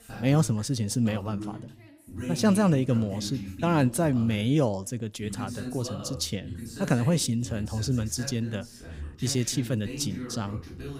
，没有什么事情是没有办法的。”那像这样的一个模式，当然在没有这个觉察的过程之前，他可能会形成同事们之间的一些气氛的紧张